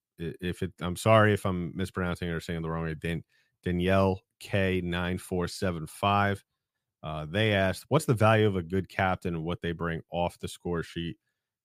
if it I'm sorry if I'm mispronouncing or saying it the wrong way. Dan, Danielle K9475. Uh, they asked, What's the value of a good captain and what they bring off the score sheet?